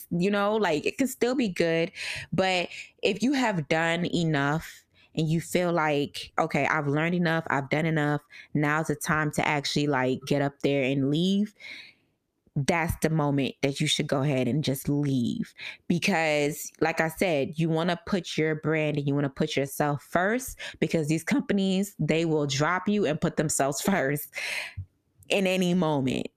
you know like it can still be good but if you have done enough and you feel like okay i've learned enough i've done enough Now's the time to actually like get up there and leave. That's the moment that you should go ahead and just leave because like I said, you want to put your brand and you want to put yourself first because these companies they will drop you and put themselves first in any moment